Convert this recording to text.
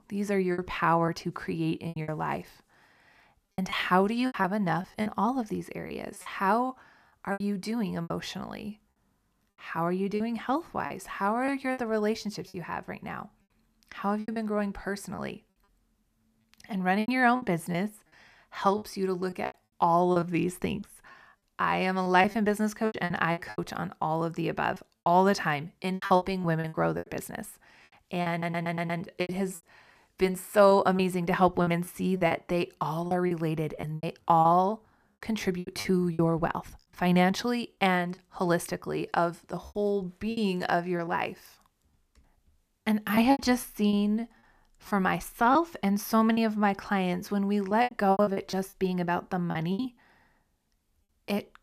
These are your power to create in your life. And how do you have enough in all of these areas? How are you doing emotionally? How are you doing health wise? How are your, the relationships you have right now? How have you been growing personally? And running your own business helps you to look at all of these things. I am a life and business coach, and I coach on all of the above all the time in helping women grow their business. And it has been so amazing to help women see that they all are related and they all contribute to your wealth financially and holistically of the whole being of your life. And I have just seen for myself and so many of my clients, when we let go of it just being about the money.